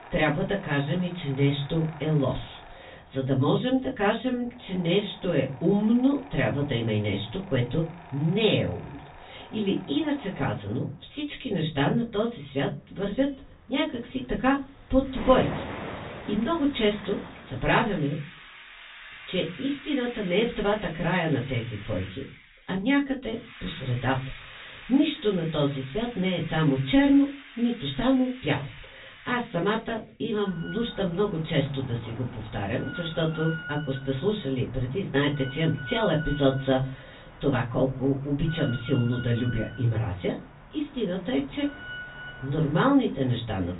трябва да кажем и, че нещо е лошо. За да можем да кажем, че нещо е умно, трябва да има и нещо, което не е умно. Или иначе казано, всички неща на този свят вървят някак си така по двойки. И много често събравяме, че истината не е в двата края на тези двойки, а някъде по средата. Нищо на този свят не е само черно, нито само бяло. Аз самата имам нужда много често да си го повтарям, защото ако сте слушали преди, знаете, че имам цял епизод за това колко обичам силно да любя и мразя, истината е, че нормалните неща на